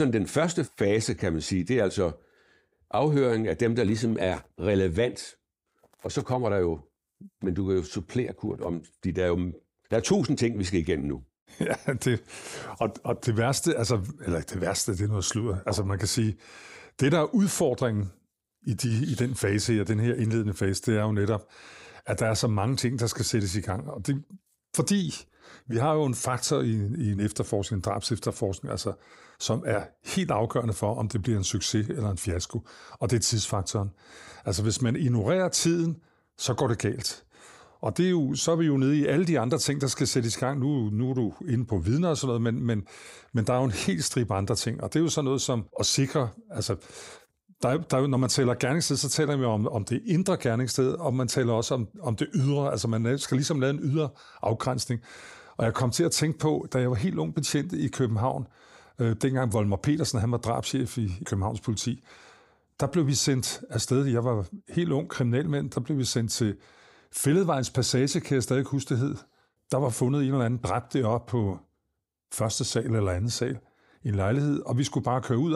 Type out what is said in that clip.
den første fase, kan man sige. Det er altså, afhøring af dem, der ligesom er relevant. Og så kommer der jo, men du kan jo supplere, Kurt, om de der jo, der er tusind ting, vi skal igennem nu. Ja, det, og, og det værste, altså, eller det værste, det er noget sludder. Altså man kan sige, det der er udfordringen i, de, i den fase, her, den her indledende fase, det er jo netop, at der er så mange ting, der skal sættes i gang. Og det, fordi vi har jo en faktor i en efterforskning, en drabs efterforskning, altså som er helt afgørende for, om det bliver en succes eller en fiasko. Og det er tidsfaktoren. Altså hvis man ignorerer tiden, så går det galt. Og det er jo, så er vi jo nede i alle de andre ting, der skal sættes i gang. Nu, nu er du inde på vidner og sådan noget, men, men, men der er jo en hel stribe andre ting. Og det er jo sådan noget som at sikre... altså. Der, der, når man taler gerningssted, så taler vi om, om det indre gerningssted, og man taler også om, om det ydre. Altså man skal ligesom lave en ydre afgrænsning. Og jeg kom til at tænke på, da jeg var helt ung betjent i København, øh, dengang Volmer Petersen, han var drabschef i, i Københavns politi, der blev vi sendt afsted. Jeg var helt ung kriminalmænd, der blev vi sendt til Fælledvejens Passage, kan jeg stadig huske det hed. Der var fundet en eller anden dræbt op på første sal eller anden sal i en lejlighed, og vi skulle bare køre ud